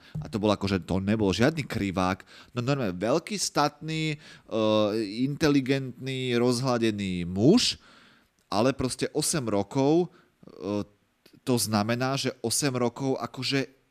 A to bol ako, to nebol žiadny krivák. No normálne, veľký statný, uh, inteligentný, rozhladený muž, ale proste 8 rokov, uh, to znamená, že 8 rokov akože